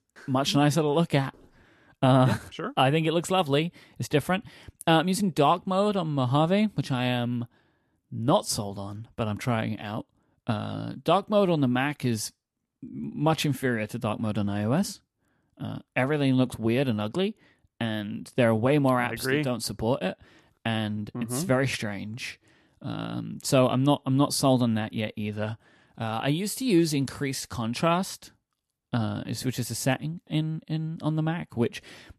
much nicer to look at. Uh, yeah, sure, I think it looks lovely. It's different. Uh, I'm using dark mode on Mojave, which I am not sold on, but I'm trying it out. Uh, dark mode on the Mac is much inferior to dark mode on iOS. Uh, everything looks weird and ugly. And there are way more apps that don't support it, and mm-hmm. it's very strange. Um, so I'm not I'm not sold on that yet either. Uh, I used to use increased contrast, uh, which is a setting in in on the Mac, which